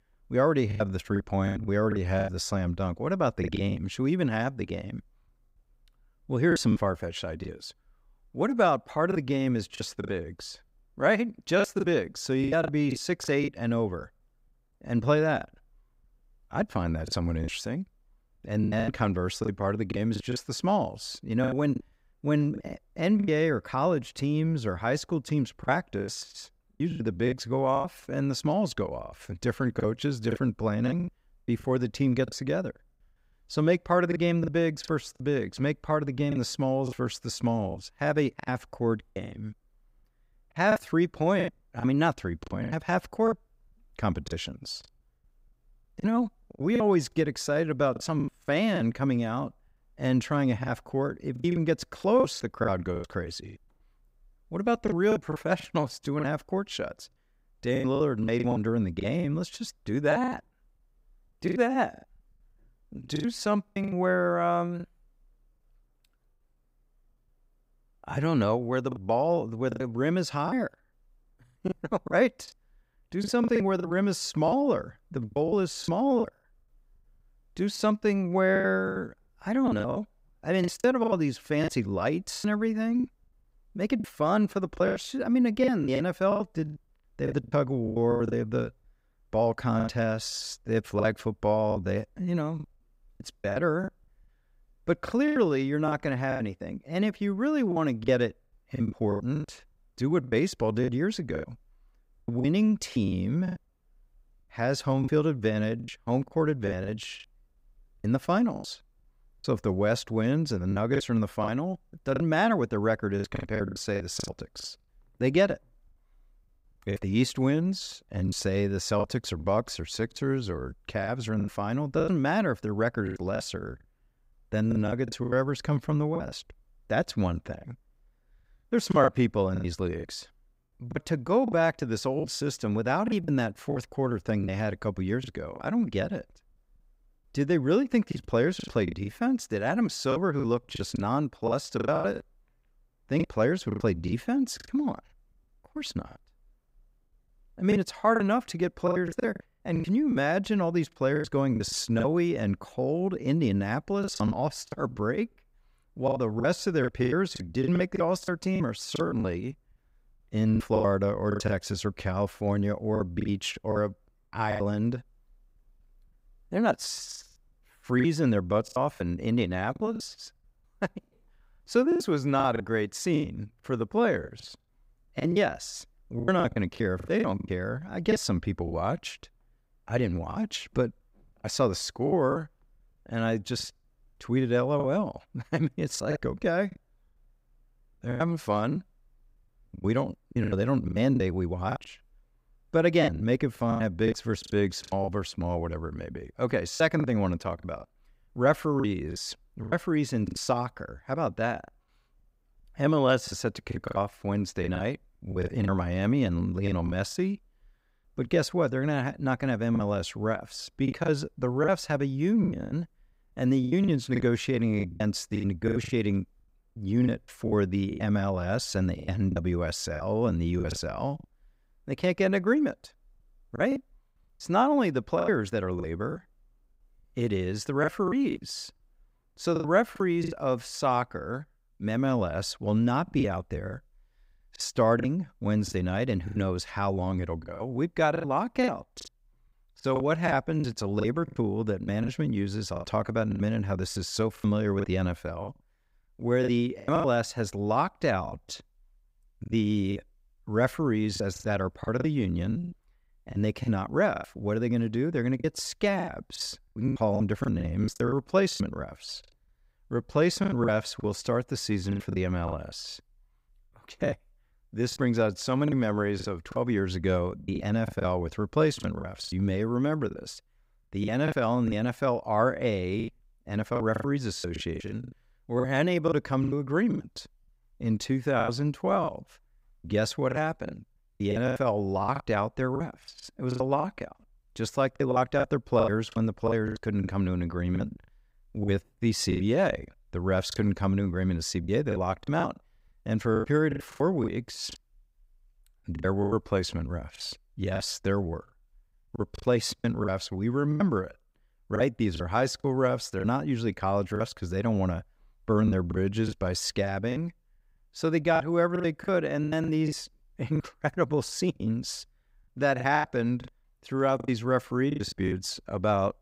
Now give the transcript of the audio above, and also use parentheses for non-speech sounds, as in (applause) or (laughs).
we already have the three-point, we already have the slam dunk. What about the game? Should we even have the game? Well, here's some far-fetched ideas. What about part of the game is just the bigs? Right? Just the bigs. So you got to be 6-8 and over. And play that. I'd find that somewhat interesting. And then conversely, part of the game is just the smalls. You know, when when NBA or college teams or high school teams practice, usually the bigs go off and the smalls go off. Different coaches, different planning before the team gets together. So make part of the game the bigs versus the bigs. Make part of the game the smalls versus the smalls. Have a half court game. Have three point I mean not three point, have half court. Competitions, you know, we always get excited about some fan coming out and trying a half court. If he even gets close, the crowd goes crazy. What about the real professionals doing half court shots? Dame Lillard made one during the game. Let's just do that. Do that. Do something where um, I don't know where the ball where the rim is higher, (laughs) right? do something where the rim is smaller the goal is smaller do something where i don't know i mean instead of all these fancy lights and everything make it fun for the players i mean again the nfl did they have the tug of war they have the ball contests they have flag football they you know it's better but clearly you're not going to have anything and if you really want to get it important do what baseball did years ago the winning team has home field advantage, home court advantage in the finals. So if the West wins and the Nuggets are in the final, it doesn't matter what the record is compared to say the Celtics. They get it. If the East wins and say the Celtics or Bucks or Sixers or Cavs are in the final, it doesn't matter if their record is lesser than the Nuggets whoever's come from the West. That's one thing. They're smart people in these leagues. But to go back to this old system without even that fourth quarter thing they had a couple years ago, I don't get it. Did they really think these players would play defense? Did Adam Silver, who looked just nonplussed about it, think players would play defense? Come on. Of course not. I mean, it's hard enough to get players there. And can you imagine all these players going to snowy and cold Indianapolis on All Star break while the rest of their peers who didn't make the All Star team are certainly. In Florida or Texas or California or a beach or an island. They're not s- freezing their butts off in Indianapolis. (laughs) so, this was not a great scene for the players. And yes, we're not going to care if they don't care. I guess some people watched. I didn't watch, but I saw the score and I just tweeted LOL. I (laughs) mean, it's like, okay, they're having fun. We don't, you know, they don't mandate we watch, but again, make it fun. Have bigs versus bigs, small versus small, whatever it may be. Okay. Second thing I want to talk about: referees. Referees in soccer. How about that? MLS is set to kick off Wednesday night with Inter Miami and Lionel Messi, but guess what? They're not going to have MLS refs because the refs have a union, and the union's negotiating against the negotiating. Unit for the MLS and the NWSL and the USL. They can't get an agreement, right? It's not only the players that are labor, it is the referees. So the referees of soccer, MLS, will not be out there starting Wednesday night, and who knows how long it'll go. We've got a lockout. So what happens? It's a labor tool that management uses. I'll talk about in a minute how this is so familiar with the NFL. Where the MLS has locked out the referees as that are part of the union and they cannot ref. What are they gonna do? They're gonna get scabs. We can call them different names. They're replacement refs. Replacement refs will start the season for the MLS. Okay. This brings out so many memories of twelve years ago, the NFL with replacement refs. You may remember this. The NFL and the NFL RA, NFL Referees Association were unable to come to agreement in 2012. Guess what happened? The NFL locked out their refs. It was a lockout. Just like they locked out their players when the players couldn't come to an agreement with the CBA. The refs couldn't come to an agreement with CBA. They locked them out. And for a period of four weeks, there were replacement refs. Yes, there were. Replacement refs, we remember it, right? These are high school refs. They're not usually college refs because they don't want to burn their bridges by scabbing. So they got whoever they could, and then these incredible scenes that happened throughout these referee disputes about,